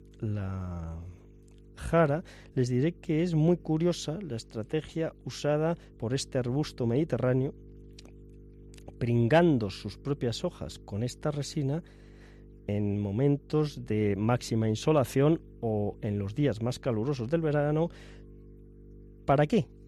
la jara, les diré que es muy curiosa la estrategia usada por este arbusto mediterráneo, pringando sus propias hojas con esta resina en momentos de máxima insolación o en los días más calurosos del verano. ¿Para qué?